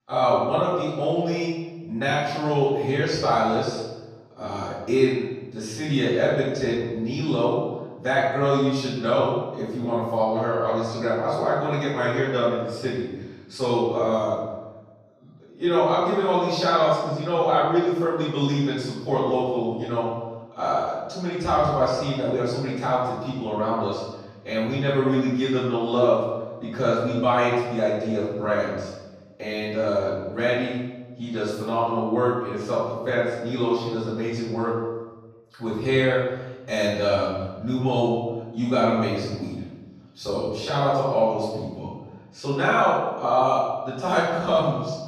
uh, one of the only. Natural hairstylist uh, in the city of Edmonton, Nilo. That girl you should know if you want to follow her on Instagram. That's why I go to get my hair done in the city. So, uh, you know, I'm giving all these shout outs because, you know, I really firmly believe in support local. You know, uh, too many times have I seen that we have so many talented people around us and we never really give them no love because we buy into the idea of brands. And, uh, Randy, he does phenomenal work in his self defense. Nilo, she does amazing work with hair. And uh, Numo, you got amazing weed. So, shout out to all those people. So, now uh, the time comes